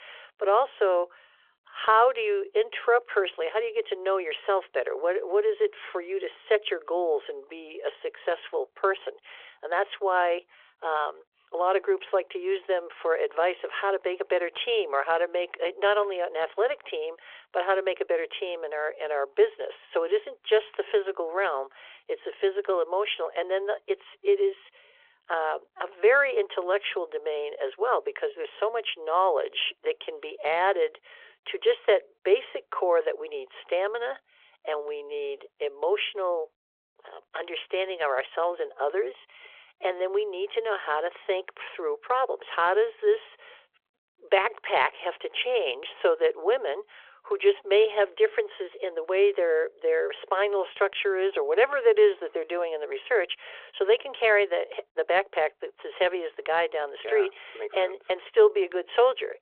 But also how do you intrapersonally, how do you get to know yourself better? What what is it for you to set your goals and be a successful person? And that's why um, a lot of groups like to use them for advice of how to make a better team or how to make not only an athletic team but how to make a better team in our in our business so it isn't just the physical realm it's a physical emotional and then the, it's it is um, a very intellectual domain as well because there's so much knowledge that can be added to just that basic core that we need stamina and we need emotional uh, understanding of ourselves and others and then we need to know how to think through problems. how does this backpack have to change so that women who just may have differences in the way their, their spinal structure is or whatever that is that they're doing in the research, so they can carry the, the backpack that's as heavy as the guy down the street yeah, and, and still be a good soldier